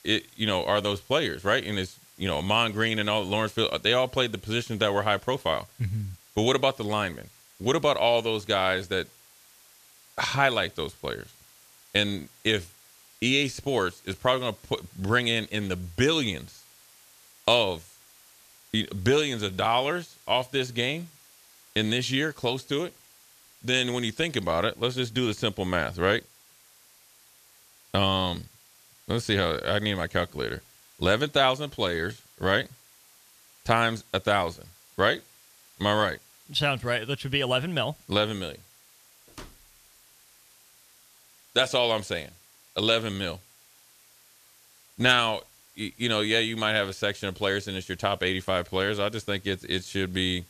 it, you know, are those players, right? And it's, you know, Amon Green and all, Lawrence Field, they all played the positions that were high profile. Mm-hmm. But what about the linemen? What about all those guys that highlight those players? And if EA Sports is probably going to bring in in the billions of – billions of dollars off this game in this year close to it then when you think about it let's just do the simple math right um let's see how I need my calculator eleven thousand players right times a thousand right am I right sounds right that should be eleven mil eleven million that's all I'm saying eleven mil now you know, yeah, you might have a section of players, and it's your top 85 players. I just think it it should be,